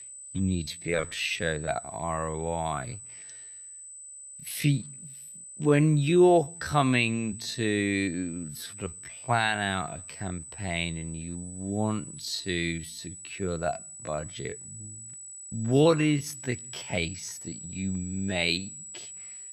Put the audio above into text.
you need to be able to show that ROI. When you're coming to sort of plan out a campaign and you want to secure that budget, what is the case that you make